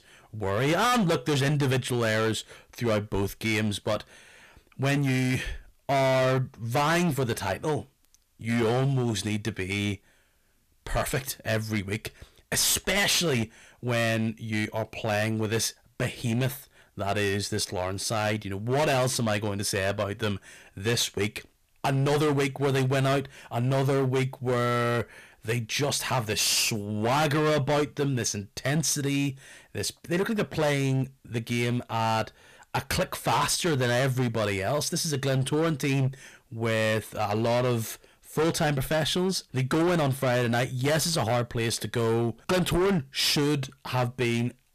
worry and look there's individual errors throughout both games but when you are vying for the title you almost need to be perfect every week especially when you are playing with this behemoth, that is this Lawrence side. You know, what else am I going to say about them this week? Another week where they win out, another week where they just have this swagger about them, this intensity, this they look like they're playing the game at a click faster than everybody else. This is a Glen Torren with a lot of Full-time professionals, they go in on Friday night. Yes, it's a hard place to go. Glen Torn should have been